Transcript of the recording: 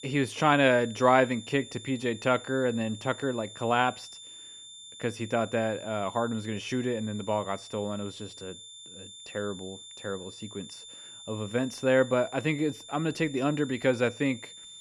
he was trying to drive and kick to PJ Tucker and then Tucker like collapsed because he thought that uh, Harden was going to shoot it and then the ball got stolen. It was just a, a terrible, terrible sequence of events there. But I think it's I'm going to take the under because I think